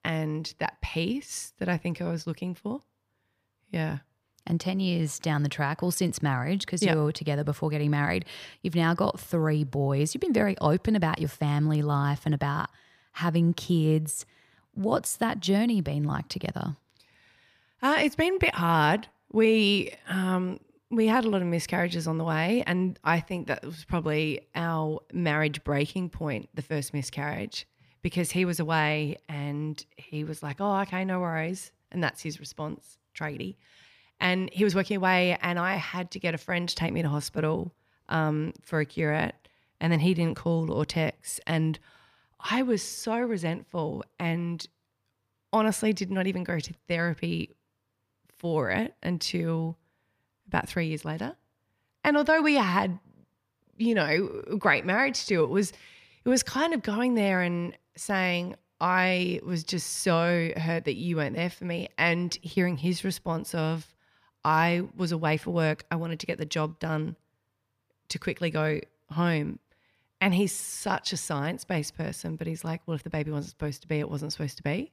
and that peace that I think I was looking for yeah and 10 years down the track or well, since marriage because yeah. you were together before getting married you've now got three boys you've been very open about your family life and about having kids what's that journey been like together uh, it's been a bit hard we um we had a lot of miscarriages on the way, and I think that was probably our marriage breaking point the first miscarriage, because he was away and he was like, Oh, okay, no worries. And that's his response, tragedy. And he was working away, and I had to get a friend to take me to hospital um, for a curette, and then he didn't call or text. And I was so resentful, and honestly, did not even go to therapy for it until about three years later and although we had you know a great marriage to it, it was it was kind of going there and saying I was just so hurt that you weren't there for me and hearing his response of I was away for work I wanted to get the job done to quickly go home and he's such a science-based person but he's like well if the baby wasn't supposed to be it wasn't supposed to be